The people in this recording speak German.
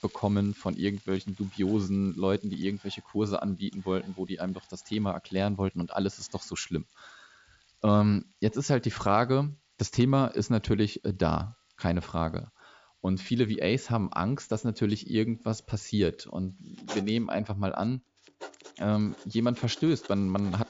bekommen von irgendwelchen dubiosen Leuten, die irgendwelche Kurse anbieten wollten, wo die einem doch das Thema erklären wollten und alles ist doch so schlimm. Ähm, jetzt ist halt die Frage: Das Thema ist natürlich äh, da, keine Frage. Und viele VAs haben Angst, dass natürlich irgendwas passiert. Und wir nehmen einfach mal an, ähm, jemand verstößt. Man, man